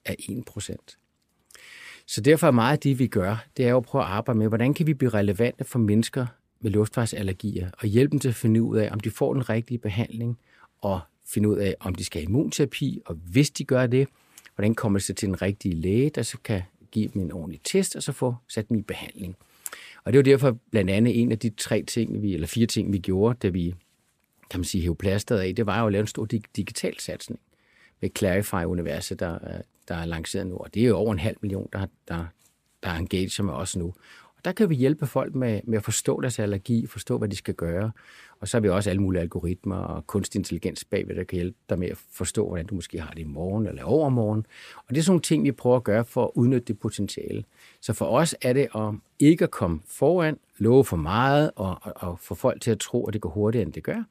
af 1 procent. Så derfor er meget af det, vi gør, det er jo at prøve at arbejde med, hvordan kan vi blive relevante for mennesker med luftvejsallergier og hjælpe dem til at finde ud af, om de får den rigtige behandling og finde ud af, om de skal have immunterapi, og hvis de gør det, hvordan kommer de til den rigtige læge, der så kan give dem en ordentlig test, og så få sat dem i behandling. Og det var derfor blandt andet en af de tre ting, vi, eller fire ting, vi gjorde, da vi, kan man sige, hævde af, det var jo at lave en stor digital satsning med Clarify Universet, der, der er lanceret nu, og det er jo over en halv million, der, der, der er engageret med os nu. Og der kan vi hjælpe folk med, med, at forstå deres allergi, forstå, hvad de skal gøre. Og så har vi også alle mulige algoritmer og kunstig intelligens bagved, der kan hjælpe dig med at forstå, hvordan du måske har det i morgen eller overmorgen. Og det er sådan nogle ting, vi prøver at gøre for at udnytte det potentiale. Så for os er det om ikke at komme foran, love for meget og, og, og, få folk til at tro, at det går hurtigere, end det gør.